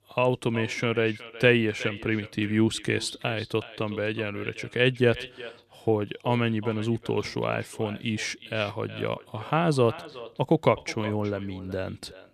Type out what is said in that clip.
Automationra egy teljesen primitív use case-t állítottam be egyenlőre csak egyet, hogy amennyiben az utolsó iPhone is elhagyja a házat, akkor kapcsoljon le mindent.